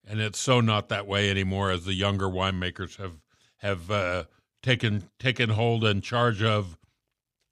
and it's so not that way anymore. As the younger winemakers have have uh, taken taken hold and charge of